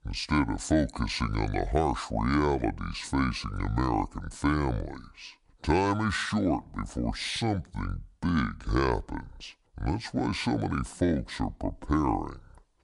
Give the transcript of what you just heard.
instead of focusing on the harsh realities facing American families. Time is short before something big happens, and that's why so many folks are preparing.